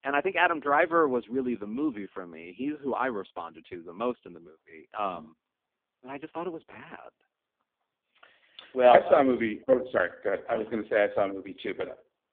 and I think Adam Driver was really the movie for me. He's who I responded to the most in the movie, um, but I just thought it was bad. Well, I saw I, a movie. Oh, sorry. Go ahead. I okay. was going to say I saw a movie too, but